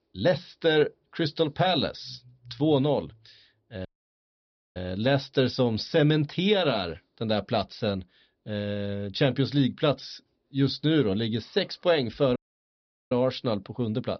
Leicester Crystal Palace 2-0. Eh, Leicester som cementerar den där platsen. Eh, Champions League-plats just nu då. Ligger sex poäng före Arsenal på, sjunde